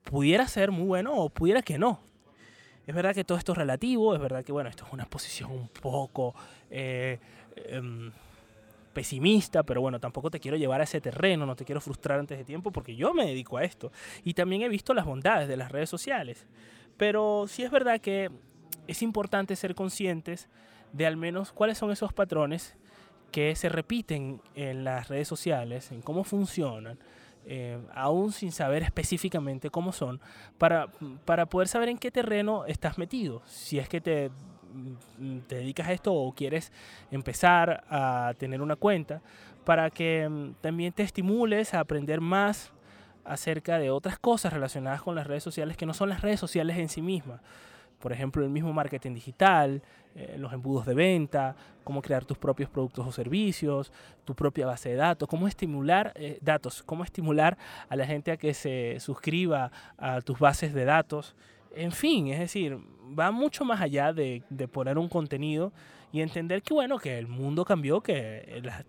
pudiera ser muy bueno o pudiera que no. Es verdad que todo esto es relativo, es verdad que bueno, esto es una posición un poco... Eh, um, Pesimista, pero bueno, tampoco te quiero llevar a ese terreno, no te quiero frustrar antes de tiempo, porque yo me dedico a esto. Y también he visto las bondades de las redes sociales. Pero sí es verdad que es importante ser conscientes de al menos cuáles son esos patrones que se repiten en las redes sociales, en cómo funcionan, eh, aún sin saber específicamente cómo son, para, para poder saber en qué terreno estás metido, si es que te, te dedicas a esto o quieres empezar a tener una cuenta, para que también te estimules a aprender más acerca de otras cosas relacionadas con las redes sociales que no son las redes sociales en sí mismas. Por ejemplo, el mismo marketing digital, eh, los embudos de venta, cómo crear tus propios productos o servicios, tu propia base de datos, cómo estimular eh, datos, cómo estimular a la gente a que se suscriba a tus bases de datos. En fin, es decir, va mucho más allá de, de poner un contenido y entender que, bueno, que el mundo cambió, que las